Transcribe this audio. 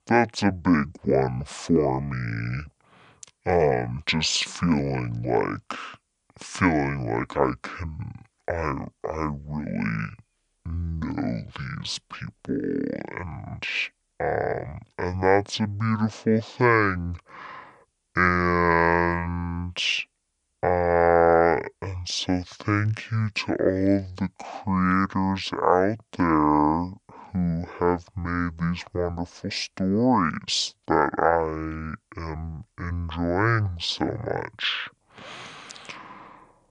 that's a big one for me. Um, just feeling like feeling like I can I, I really know these people and um, and that's a beautiful thing. And uh, and so thank you to all of the creators out there who have made these wonderful stories that i am enjoying so much